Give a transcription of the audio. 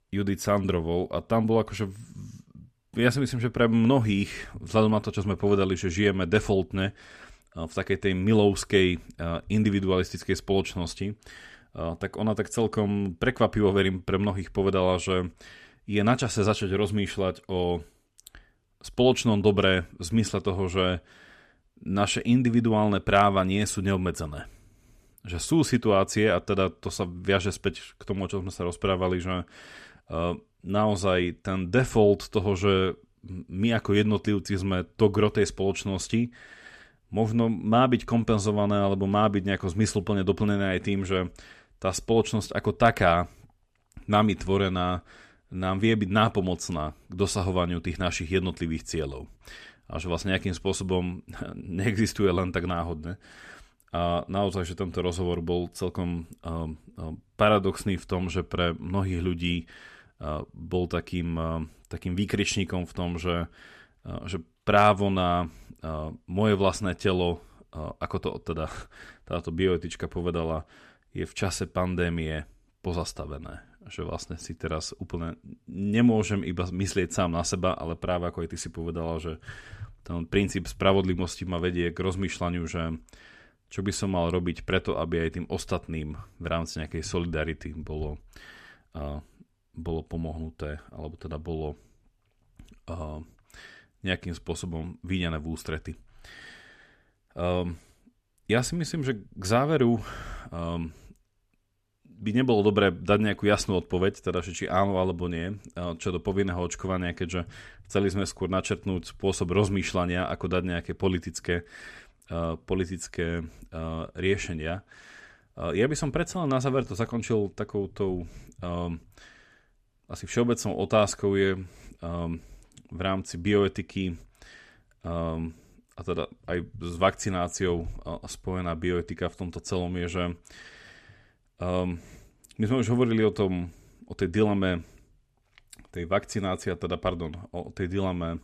Judy Sandrovou a tam bolo akože ja si myslím, že pre mnohých vzhľadom na to, čo sme povedali, že žijeme defaultne v takej tej milovskej individualistickej spoločnosti, tak ona tak celkom prekvapivo, verím, pre mnohých povedala, že je na čase začať rozmýšľať o spoločnom dobre v zmysle toho, že naše individuálne práva nie sú neobmedzené. Že sú situácie, a teda to sa viaže späť k tomu, o čo sme sa rozprávali, že naozaj ten default toho, že my ako jednotlivci sme to gro tej spoločnosti, možno má byť kompenzované, alebo má byť nejako zmysluplne doplnené aj tým, že tá spoločnosť ako taká, nami tvorená, nám vie byť nápomocná k dosahovaniu tých našich jednotlivých cieľov. A že vlastne nejakým spôsobom neexistuje len tak náhodne. A naozaj, že tento rozhovor bol celkom paradoxný v tom, že pre mnohých ľudí bol takým, takým výkričníkom v tom, že, že právo na moje vlastné telo, ako to teda táto bioetička povedala, je v čase pandémie pozastavené že vlastne si teraz úplne nemôžem iba myslieť sám na seba, ale práve ako aj ty si povedala, že ten princíp spravodlivosti ma vedie k rozmýšľaniu, že čo by som mal robiť preto, aby aj tým ostatným v rámci nejakej solidarity bolo, uh, bolo pomohnuté alebo teda bolo uh, nejakým spôsobom vyňané v ústrety. Uh, ja si myslím, že k záveru... Uh, by nebolo dobré dať nejakú jasnú odpoveď teda či áno alebo nie čo do povinného očkovania keďže chceli sme skôr načrtnúť spôsob rozmýšľania ako dať nejaké politické uh, politické uh, riešenia. Uh, ja by som predsa len na záver to zakončil takoutou uh, asi všeobecnou otázkou je um, v rámci bioetiky um, a teda aj s vakcináciou uh, spojená bioetika v tomto celom je že Uh, my sme už hovorili o, tom, o tej dilame tej vakcinácie, teda pardon, o tej dilame